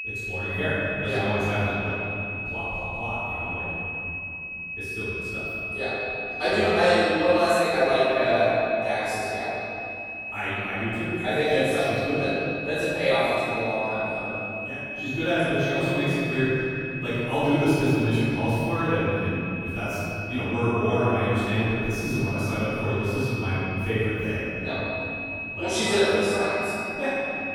exploring a character. It doesn't yeah. always have to like plot, plot, plot. You know, like it's still good stuff. Yeah. I do, uh, I, one last thing, I like, uh, Dax as captain. I, I do too. I think she, that's something She's good that, at it. That's a payoff that's been a long time coming. Yeah, she's good at it, but she also makes it clear, like, I'll do this because the mission calls for it, and, and if that's, you know, we're at war and I understand, but this isn't what I signed up for, this isn't my favorite thing. No. Like, well, she's I, in it for the science. Yeah.